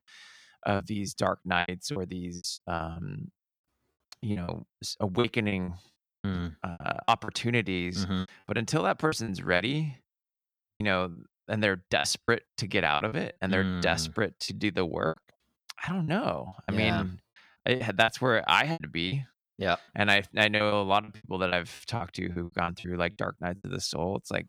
of these dark nights or these, um, you know, awakening mm. uh, opportunities. Mm-hmm. But until that person's ready, you know, and they're desperate to get out of it and they're mm. desperate to do the work, I don't know. I yeah. mean, I, that's where I had to be. Yeah, and I I know a lot of people that I've talked to who've gone through like dark nights of the soul. It's